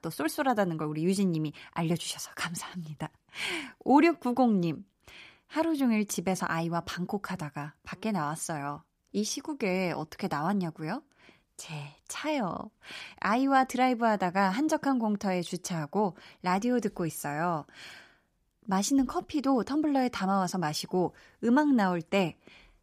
쏠쏠하다는 걸 우리 유진님이 알려주셔서 감사합니다. 5690님. 하루 종일 집에서 아이와 방콕 하다가 밖에 나왔어요. 이 시국에 어떻게 나왔냐고요? 제 차요. 아이와 드라이브 하다가 한적한 공터에 주차하고 라디오 듣고 있어요. 맛있는 커피도 텀블러에 담아와서 마시고, 음악 나올 때